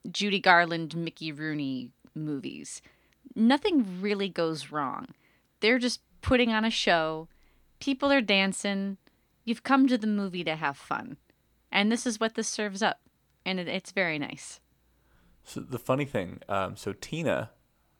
Judy Garland, Mickey Rooney movies. Nothing really goes wrong. They're just putting on a show. People are dancing. You've come to the movie to have fun, and this is what this serves up, and it, it's very nice. So the funny thing, um, so Tina,